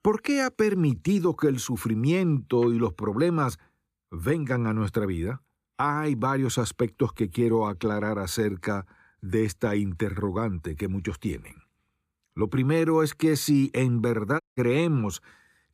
¿por qué ha permitido que el sufrimiento y los problemas vengan a nuestra vida? Hay varios aspectos que quiero aclarar acerca de esta interrogante que muchos tienen. Lo primero es que si en verdad creemos